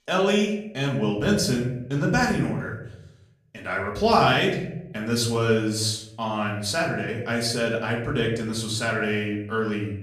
ellie and will benson in the batting order and i replied and this was on Saturday. I said, I predict, and this was Saturday early